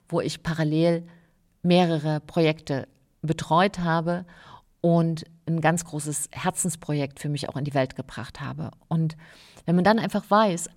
wo ich parallel mehrere Projekte betreut habe und ein ganz großes Herzensprojekt für mich auch in die Welt gebracht habe. Und wenn man dann einfach weiß,